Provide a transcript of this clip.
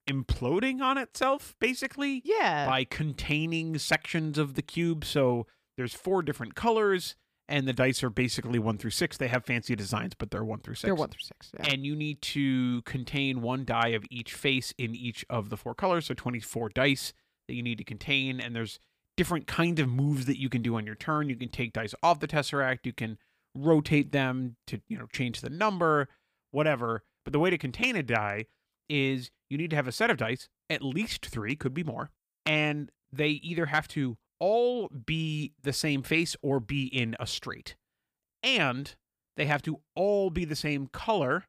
imploding on itself, basically. Yeah. By containing sections of the cube. So there's four different colors, and the dice are basically one through six. They have fancy designs, but they're one through six. They're one through six. Yeah. And you need to contain one die of each face in each of the four colors. So 24 dice that you need to contain, and there's Different kinds of moves that you can do on your turn. You can take dice off the tesseract. You can rotate them to, you know, change the number, whatever. But the way to contain a die is you need to have a set of dice, at least three, could be more, and they either have to all be the same face or be in a straight, and they have to all be the same color or,